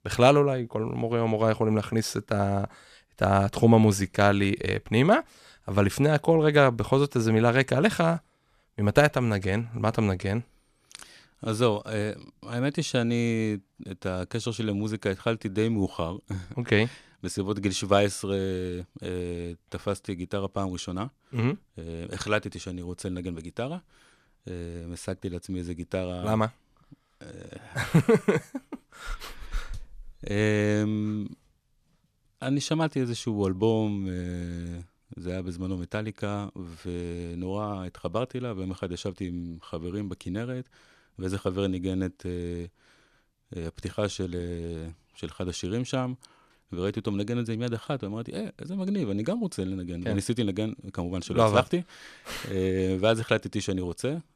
בכלל אולי, כל מורי או מורה יכולים להכניס את, ה, את התחום המוזיקלי eh, פנימה. אבל לפני הכל, רגע, בכל זאת איזה מילה רקע עליך, ממתי אתה מנגן? על מה אתה מנגן? אז זהו, אה, האמת היא שאני את הקשר שלי למוזיקה התחלתי די מאוחר. אוקיי. Okay. בסביבות גיל 17 תפסתי גיטרה פעם ראשונה. החלטתי שאני רוצה לנגן בגיטרה. מסגתי לעצמי איזה גיטרה. למה? אני שמעתי איזשהו אלבום, זה היה בזמנו מטאליקה, ונורא התחברתי אליו. יום אחד ישבתי עם חברים בכנרת, ואיזה חבר ניגן את הפתיחה של אחד השירים שם. וראיתי אותו מנגן את זה עם יד אחת, ואמרתי, אה, איזה מגניב, אני גם רוצה לנגן. Okay. וניסיתי לנגן, כמובן שלא לא הצלחתי. אבל... ואז החלטתי שאני רוצה,